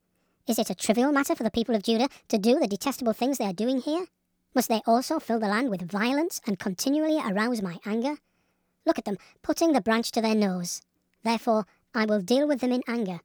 Is it a trivial matter for the people of Judah to do the detestable things they are doing here? Must they also fill the land with violence and continually arouse my anger? Look at them putting the branch to their nose. Therefore I will deal with them in anger.